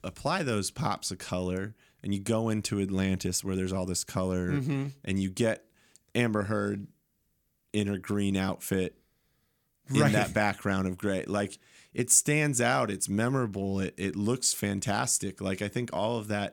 apply those pops of color and you go into Atlantis where there's all this color mm-hmm. and you get Amber Heard in her green outfit right. in that background of gray, like it stands out, it's memorable, it it looks fantastic. Like I think all of that